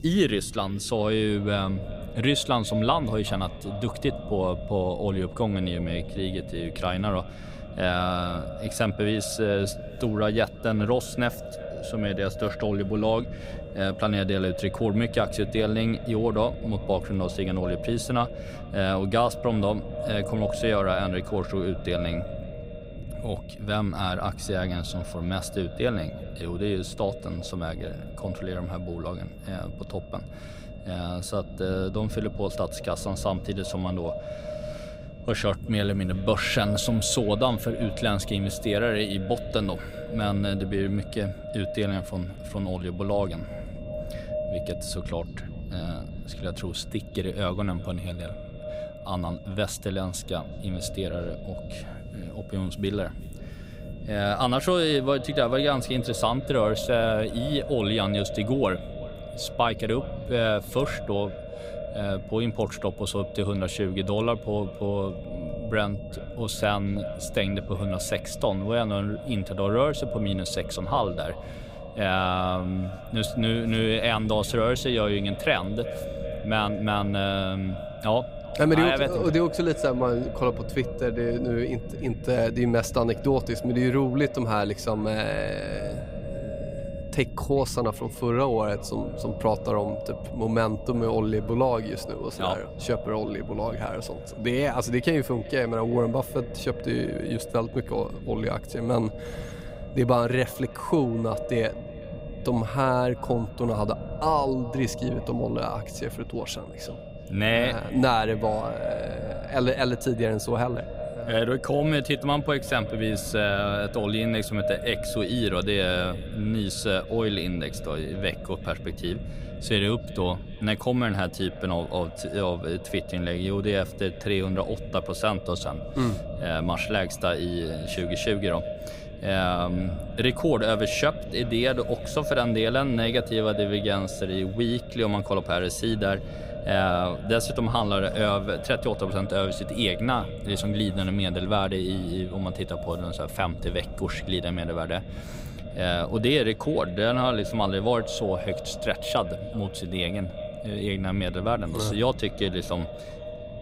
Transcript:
i Ryssland så har ju eh, Ryssland som land tjänat duktigt på, på oljeuppgången i och med kriget i Ukraina. Då. Eh, exempelvis eh, stora jätten Rosneft, som är deras största oljebolag, eh, planerar att dela ut rekordmycket aktieutdelning i år då, mot bakgrund av stigande oljepriserna eh, Och Gazprom då, eh, kommer också göra en rekordstor utdelning. Och vem är aktieägaren som får mest utdelning? Jo, det är ju staten som äger, kontrollerar de här bolagen eh, på toppen. Eh, så att eh, de fyller på statskassan samtidigt som man då har kört med eller mindre börsen som sådan för utländska investerare i botten då. Men det blir mycket utdelningar från, från oljebolagen. Vilket såklart eh, skulle jag tro sticker i ögonen på en hel del annan västerländska investerare och opinionsbildare. Eh, annars så var jag tyckte jag det var en ganska intressant rörelse i oljan just igår. Det spikade upp eh, först då på importstopp och så upp till 120 dollar på, på Brent och sen stängde på 116. Det var ju ändå en intradarrörelse på minus 6,5 där. Um, nu är nu, nu en dags rörelse gör ju ingen trend, men, men um, ja. Nej, men det, är också, Nej, vet och det är också lite såhär, man kollar på Twitter, det är, nu inte, inte, det är mest anekdotiskt, men det är ju roligt de här liksom, eh, techhaussarna från förra året som, som pratar om typ, momentum med oljebolag just nu och sådär. Ja. Köper oljebolag här och sånt. Så det, är, alltså, det kan ju funka, jag menar, Warren Buffett köpte ju just väldigt mycket oljeaktier, men det är bara en reflektion att det, de här kontona hade aldrig skrivit om oljeaktier för ett år sedan. Liksom. Nej. När det var eller, eller tidigare än så heller? Eh, då kommer, Tittar man på exempelvis eh, ett oljeindex som heter XOI då, det är NYSE oil index då i veckoperspektiv. Så är det upp då, när kommer den här typen av, av, av Twitterinlägg? Jo, det är efter 308 procent sen. Mm. Eh, mars lägsta i 2020 då. Eh, rekordöverköpt är det också för den delen. Negativa divergenser i weekly om man kollar på RSI där. Uh, dessutom handlar det 38% över sitt egna liksom glidande medelvärde i, i om man tittar på den så här 50 veckors glidande medelvärde. Uh, och det är rekord. Den har liksom aldrig varit så högt stretchad mot sitt uh, egna medelvärden. Mm. Så jag tycker liksom,